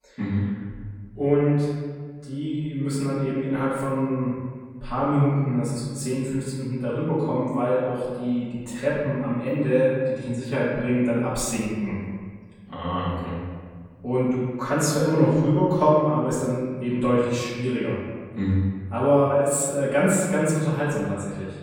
Mhm. Und die müssen dann eben innerhalb von. Paar Minuten, also so 10, 15 Minuten darüber kommen, weil auch die, die Treppen am Ende, die dich in Sicherheit bringen, dann absinken. Ah, okay. Und du kannst zwar immer noch rüberkommen, aber ist dann eben deutlich schwieriger. Mhm. Aber ist ganz, ganz unterhaltsam tatsächlich.